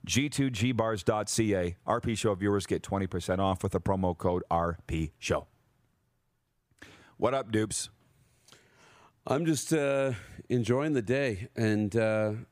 G2GBars.ca. RP Show viewers get twenty percent off with the promo code RP Show. What up, dupes? I'm just uh, enjoying the day. And uh,